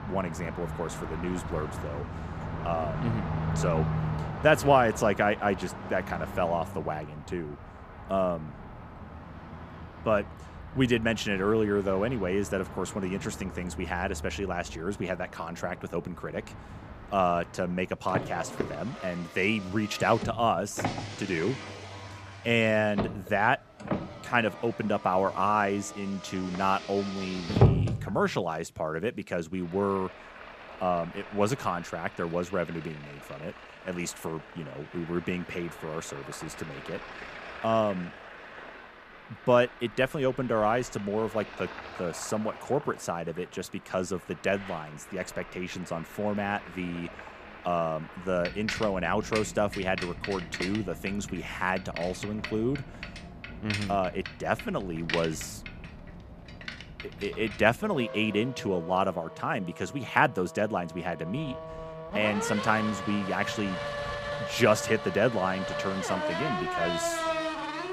one example, of course, for the news blurbs, though. Um, mm-hmm. So. That's why it's like I, I just that kind of fell off the wagon too. Um, but we did mention it earlier though, anyway, is that of course one of the interesting things we had, especially last year, is we had that contract with Open Critic uh, to make a podcast for them. And they reached out to us to do. And that kind of opened up our eyes into not only the commercialized part of it because we were. Um, it was a contract. There was revenue being made from it, at least for you know we were being paid for our services to make it. Um, but it definitely opened our eyes to more of like the the somewhat corporate side of it, just because of the deadlines, the expectations on format, the um, the intro and outro stuff we had to record too, the things we had to also include. Mm-hmm. Uh, it definitely was it definitely ate into a lot of our time because we had those deadlines we had to meet. And sometimes we actually just hit the deadline to turn something in because